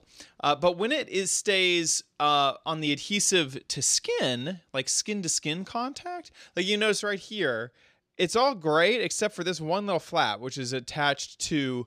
Uh, but when it is stays uh, on the adhesive to skin, like skin to skin contact, like you notice right here, it's all great except for this one little flap, which is attached to